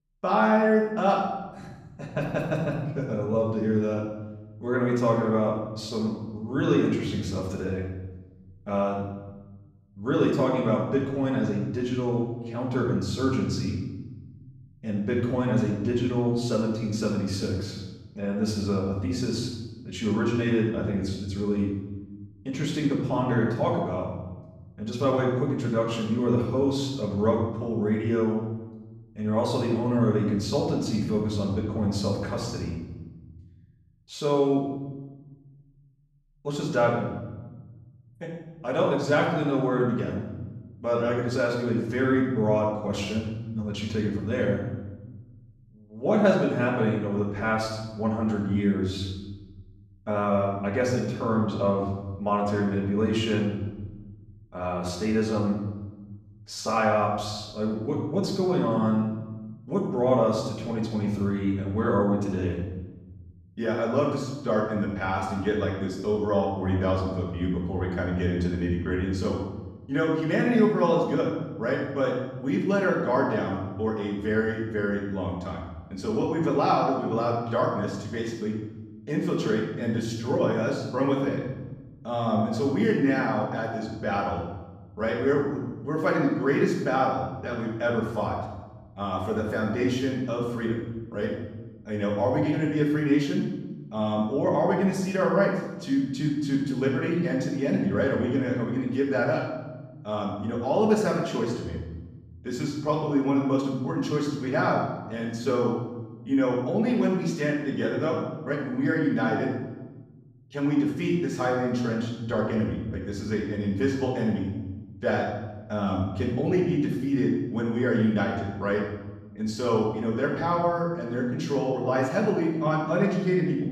fired up. I love to hear that. We're going to be talking about some really interesting stuff today. Uh, really talking about Bitcoin as a digital counterinsurgency. And Bitcoin as a digital 1776, and this is a, a thesis that you originated. I think it's it's really interesting to ponder and talk about. And just by way of quick introduction, you are the host of Rug Pull Radio, and you're also the owner of a consultancy focused on Bitcoin self custody. So let's just dive in. I don't exactly know where to begin, but I could just ask you a very broad question and let you take it from there. What has been happening over the past 100 years? Um, I guess in terms of monetary manipulation, uh, statism, psyops—like wh- what's going on? What brought us to 2023, and where are we today? Yeah, I would love to start in the past and get like this overall 40,000 foot view before we kind of get into the nitty gritty. And so, you know, humanity overall is good, right? But we've let our guard down for a very, very long time. And so, what we've allowed is we've allowed darkness to basically infiltrate and destroy us from within. Um, and so, we are now at this battle, right? We are we're fighting the greatest battle that we've ever fought uh, for the foundation of freedom, right? Mm. You know, are we going to be a free nation, um, or are we going to cede our rights to to to to liberty and to the enemy, right? Are we gonna Are we gonna give that up? Um, you know, all of us have a choice to make. This is probably one of the most important choices we have, and so. You know, only when we stand together, though, right, when we are united, can we defeat this highly entrenched dark enemy. Like, this is a, an invisible enemy that um, can only be defeated when we are united, right? And so, you know, their power and their control relies heavily on uneducated people,